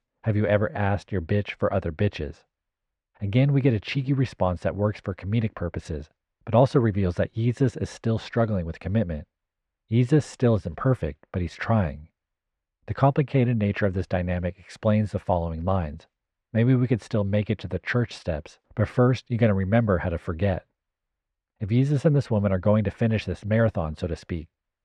Have you ever asked your bitch for other bitches?" Again, we get a cheeky response that works for comedic purposes, but also reveals that Jesus is still struggling with commitment. Jesus still isn't perfect, but he's trying. The complicated nature of this dynamic explains the following lines. "Maybe we could still make it to the church steps, but first you got to remember how to forget." If Jesus and this woman are going to finish this marathon, so to speak,